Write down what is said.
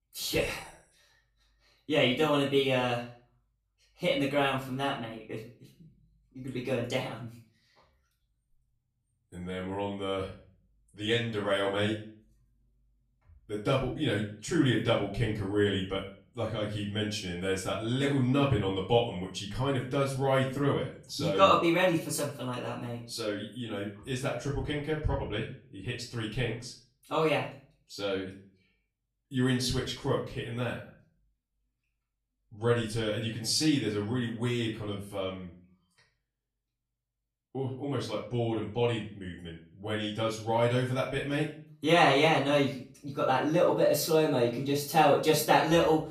Yeah. yeah you don't want to be uh, hitting the ground from that mate you could be going down and then we're on the the ender rail mate the double you know truly a double kinker really but like i keep mentioning there's that little nubbin on the bottom which he kind of does ride through it so you've got to be ready for something like that mate so you know is that a triple kinker probably he hits three kinks oh yeah so you're in switch crook hitting that Ready to, and you can see there's a really weird kind of, um almost like board and body movement when he does ride over that bit, mate. Yeah, yeah. No, you you got that little bit of slow mo. You can just tell it. Just that little,